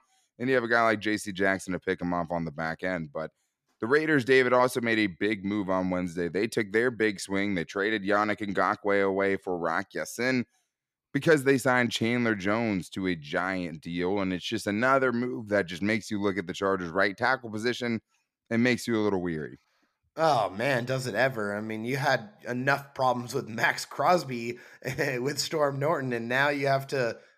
And you have a guy like JC Jackson to pick him off on the back end. But the Raiders, David, also made a big move on Wednesday. They took their big swing. They traded Yannick Ngakwe away for Rock Sin because they signed Chandler Jones to a giant deal. And it's just another move that just makes you look at the Chargers' right tackle position and makes you a little weary. Oh, man, does it ever. I mean, you had enough problems with Max Crosby with Storm Norton, and now you have to